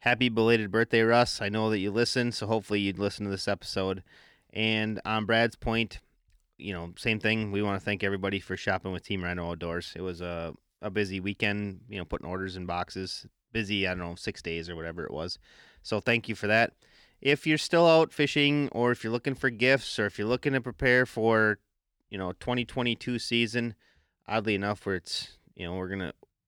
Happy belated birthday, Russ. I know that you listen, so hopefully you'd listen to this episode. And on Brad's point, you know, same thing. We want to thank everybody for shopping with Team Rhino Outdoors. It was a, a busy weekend, you know, putting orders in boxes. Busy, I don't know, six days or whatever it was. So thank you for that. If you're still out fishing, or if you're looking for gifts, or if you're looking to prepare for, you know, 2022 season, oddly enough, where it's, you know, we're going to